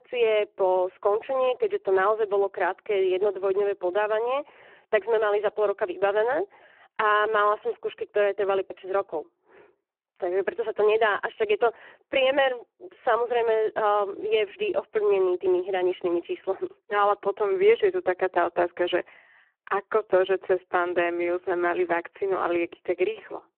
po skončenie, keďže to naozaj bolo krátke jednodvojdňové podávanie, tak sme mali za pol roka vybavené a mala som skúšky, ktoré trvali 5-6 rokov. Takže preto sa to nedá. Až tak je to priemer, samozrejme, je vždy ovplnený tými hraničnými číslami. No ale potom vieš, že je tu taká tá otázka, že ako to, že cez pandémiu sme mali vakcínu a lieky tak rýchlo?